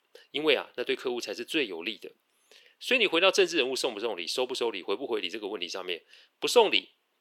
，因为啊，那对客户才是最有利的。所以你回到政治人物送不送礼、收不收礼、回不回礼这个问题上面，不送礼